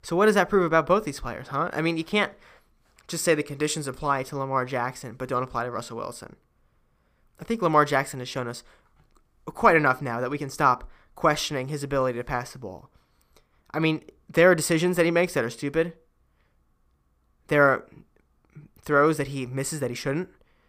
So what does that prove about both these players, huh? I mean, you can't. Just say the conditions apply to Lamar Jackson, but don't apply to Russell Wilson. I think Lamar Jackson has shown us quite enough now that we can stop questioning his ability to pass the ball. I mean, there are decisions that he makes that are stupid. There are throws that he misses that he shouldn't,